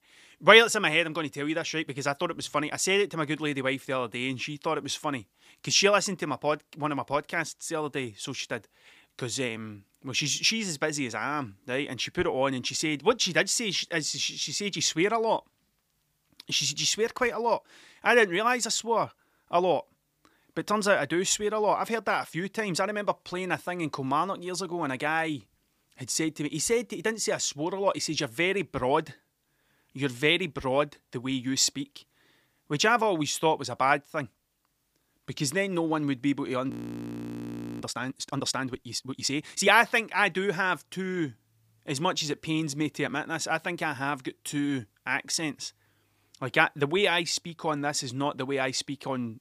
while it's in my head, I'm going to tell you this, right? Because I thought it was funny. I said it to my good lady wife the other day, and she thought it was funny. Because she listened to my pod- one of my podcasts the other day, so she did. Because, um, well, she's she's as busy as I am, right? And she put it on, and she said, what she did say is, she, she said, You swear a lot. She said, You swear quite a lot. I didn't realise I swore a lot. But it turns out I do swear a lot. I've heard that a few times. I remember playing a thing in Kilmarnock years ago, and a guy had said to me, He said, He didn't say I swore a lot. He said, You're very broad. You're very broad the way you speak, which I've always thought was a bad thing, because then no one would be able to understand understand what you what you say. See, I think I do have two. As much as it pains me to admit this, I think I have got two accents. Like I, the way I speak on this is not the way I speak on